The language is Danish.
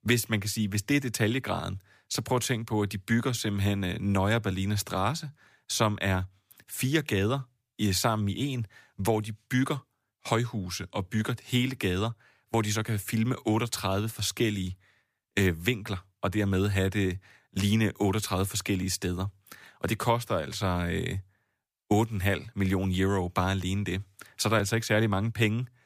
Hvis man kan sige, hvis det er detaljegraden, så prøv at tænke på, at de bygger Nøjer øh, Berliner Straße, som er fire gader øh, sammen i en, hvor de bygger højhuse og bygger hele gader, hvor de så kan filme 38 forskellige øh, vinkler, og dermed have det lignende 38 forskellige steder. Og det koster altså... Øh, 8,5 million euro, bare alene det. Så der er altså ikke særlig mange penge